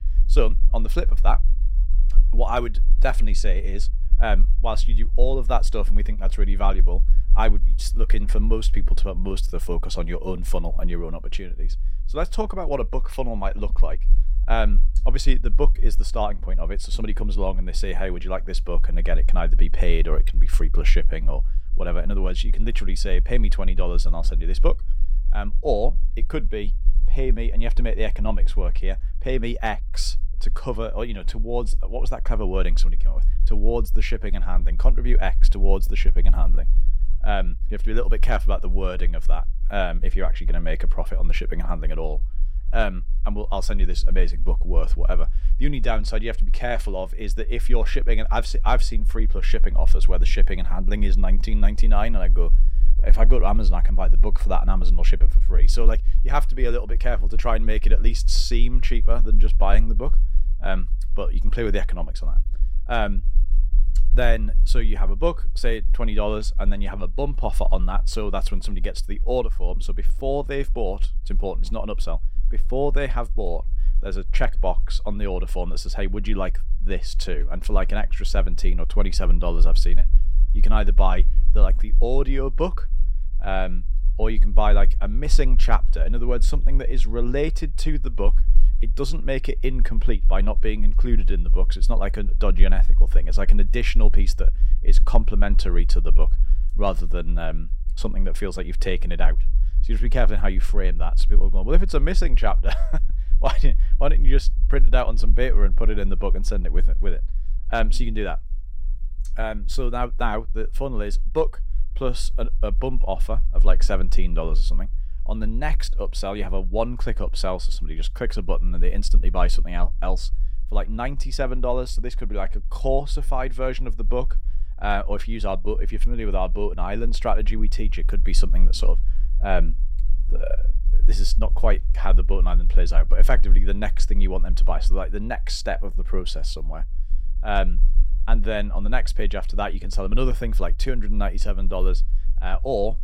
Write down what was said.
So, on the flip of that, what I would definitely say is, um, whilst you do all of that stuff, and we think that's really valuable, I would be just looking for most people to put most of the focus on your own funnel and your own opportunities. So let's talk about what a book funnel might look like. Um, obviously, the book is the starting point of it. So somebody comes along and they say, Hey, would you like this book? And again, it can either be paid or it can be free plus shipping or whatever. In other words, you can literally say, Pay me $20 and I'll send you this book. Um, or it could be, Pay me, and you have to make the economics work here, Pay me X. To cover, or you know, towards what was that clever wording? Somebody came up with towards the shipping and handling. Contribute X towards the shipping and handling. Um, you have to be a little bit careful about the wording of that um, if you're actually going to make a profit on the shipping and handling at all. Um, and we'll, I'll send you this amazing book worth whatever. The only downside you have to be careful of is that if you're shipping, and I've se- I've seen free plus shipping offers where the shipping and handling is 19.99, and I go. If I go to Amazon, I can buy the book for that, and Amazon will ship it for free. So, like, you have to be a little bit careful to try and make it at least seem cheaper than just buying the book. Um, but you can play with the economics on that. Um, then, so you have a book, say twenty dollars, and then you have a bump offer on that. So that's when somebody gets to the order form. So before they've bought, it's important. It's not an upsell before they have bought. There's a checkbox on the order form that says, "Hey, would you like this too?" And for like an extra seventeen or twenty seven dollars, I've seen it. You can either buy the, like, the audio book um, or you can buy like a missing chapter. In other words, something that is related to the book. It doesn't make it incomplete by not being included in the book. So it's not like a dodgy unethical thing. It's like an additional piece that is complementary to the book rather than um, something that feels like you've taken it out. So you just be careful in how you frame that. So people are going, well, if it's a missing chapter, why didn't you, you just print it out on some paper and put it in the book and send it with it? With it? Um, so you can do that. Um, so now, now the funnel is book plus a, a bump offer of like seventeen dollars or something. On the next upsell, you have a one-click upsell, so somebody just clicks a button and they instantly buy something else for like ninety-seven dollars. So this could be like a coarsified version of the book, uh, or if you use our book, if you're familiar with our boat and island strategy, we teach it could be something that sort of. Um, the, this is not quite how the boat and island plays out, but effectively the next thing you want them to buy, so like the next step of the process somewhere. Um, and then on the next page after that, you can sell them another thing for like two hundred and ninety seven dollars. Uh, or